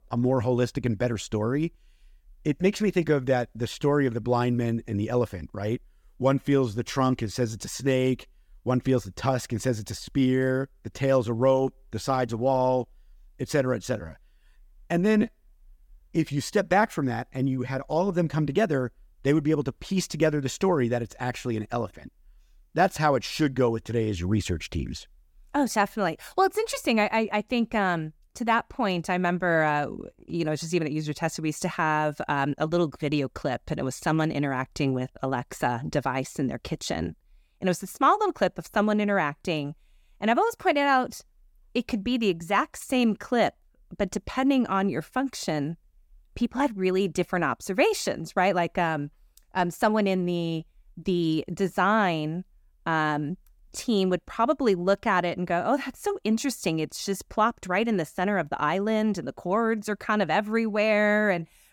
a more holistic and better story, it makes me think of that the story of the blind men and the elephant. Right, one feels the trunk and says it's a snake. One feels the tusk and says it's a spear. The tail's a rope. The sides a wall, et cetera, et cetera, and then. If you step back from that and you had all of them come together, they would be able to piece together the story that it's actually an elephant. That's how it should go with today's research teams. Oh, definitely. Well, it's interesting. I, I, I think um, to that point, I remember, uh, you know, just even at user test, we used to have um, a little video clip and it was someone interacting with Alexa device in their kitchen. And it was a small little clip of someone interacting. And I've always pointed out it could be the exact same clip, but depending on your function, People had really different observations, right? Like, um, um, someone in the the design um, team would probably look at it and go, Oh, that's so interesting. It's just plopped right in the center of the island and the cords are kind of everywhere. And